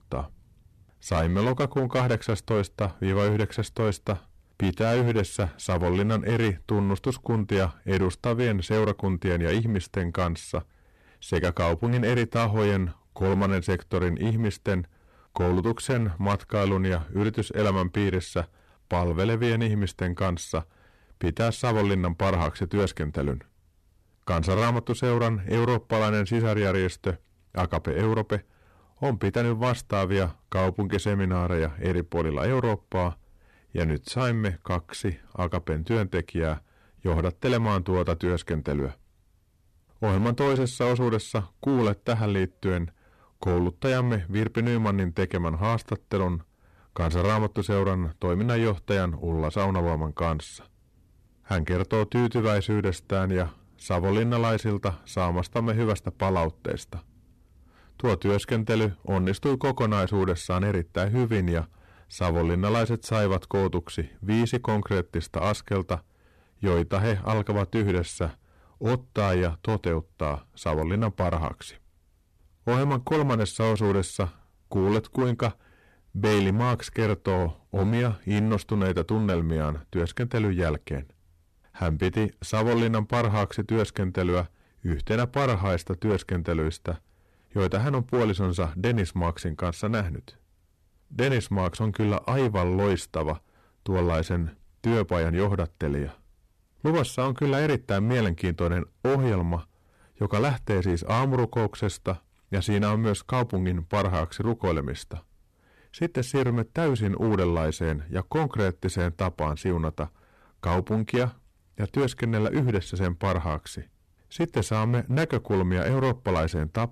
Saimme lokakuun 18-19 pitää yhdessä Savonlinnan eri tunnustuskuntia edustavien seurakuntien ja ihmisten kanssa sekä kaupungin eri tahojen, kolmannen sektorin ihmisten, koulutuksen, matkailun ja yrityselämän piirissä palvelevien ihmisten kanssa pitää Savonlinnan parhaaksi työskentelyn. Kansanraamattuseuran eurooppalainen sisärjärjestö Akape Europe on pitänyt vastaavia kaupunkiseminaareja eri puolilla Eurooppaa, ja nyt saimme kaksi Agapen työntekijää johdattelemaan tuota työskentelyä. Ohjelman toisessa osuudessa kuulet tähän liittyen kouluttajamme Virpi Nymanin tekemän haastattelun kansanraamattoseuran toiminnanjohtajan Ulla Saunaluoman kanssa. Hän kertoo tyytyväisyydestään ja Savolinnalaisilta saamastamme hyvästä palautteesta. Tuo työskentely onnistui kokonaisuudessaan erittäin hyvin ja Savonlinnalaiset saivat kootuksi viisi konkreettista askelta, joita he alkavat yhdessä ottaa ja toteuttaa Savonlinnan parhaaksi. Ohjelman kolmannessa osuudessa kuulet kuinka Bailey Max kertoo omia innostuneita tunnelmiaan työskentelyn jälkeen. Hän piti Savonlinnan parhaaksi työskentelyä yhtenä parhaista työskentelyistä, joita hän on puolisonsa Dennis Maxin kanssa nähnyt. Dennis Marks on kyllä aivan loistava tuollaisen työpajan johdattelija. Luvassa on kyllä erittäin mielenkiintoinen ohjelma, joka lähtee siis aamurukouksesta ja siinä on myös kaupungin parhaaksi rukoilemista. Sitten siirrymme täysin uudenlaiseen ja konkreettiseen tapaan siunata kaupunkia ja työskennellä yhdessä sen parhaaksi. Sitten saamme näkökulmia eurooppalaiseen